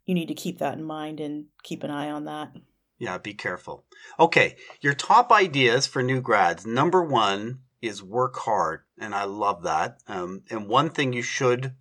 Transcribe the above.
you need to keep that in mind and keep an eye on that. Yeah, be careful. Okay, your top ideas for new grads. Number one is work hard. And I love that. Um, and one thing you should